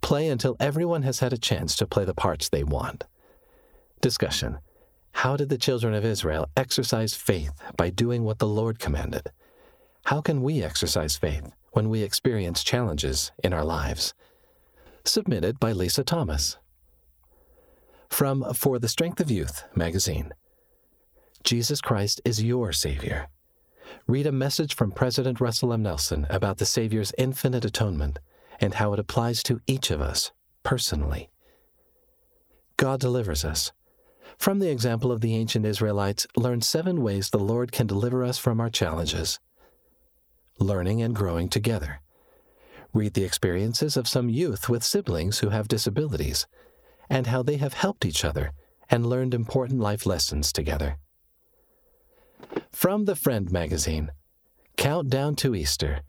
Play until everyone has had a chance to play the parts they want. Discussion: How did the children of Israel exercise faith by doing what the Lord commanded? How can we exercise faith when we experience challenges in our lives? Submitted by Lisa Thomas from For the Strength of Youth magazine. Jesus Christ is your savior. Read a message from President Russell M. Nelson about the Savior's infinite atonement and how it applies to each of us personally. God delivers us. From the example of the ancient Israelites, learn seven ways the Lord can deliver us from our challenges. Learning and growing together. Read the experiences of some youth with siblings who have disabilities and how they have helped each other and learned important life lessons together. From the Friend magazine. Count down to Easter.